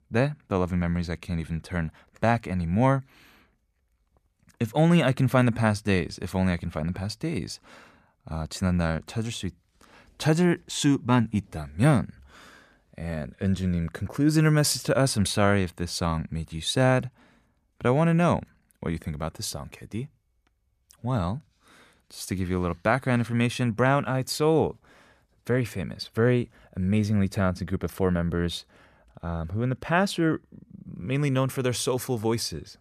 loving memories I can't even turn back anymore. If only I can find the past days. If only I can find the past days. Uh, and unjin concludes in her message to us i'm sorry if this song made you sad but i want to know what you think about this song Kedi. well just to give you a little background information brown eyed soul very famous very amazingly talented group of four members um, who in the past were mainly known for their soulful voices